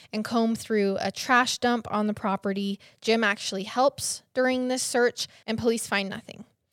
and comb through a trash dump on the property jim actually helps during this search and police find nothing.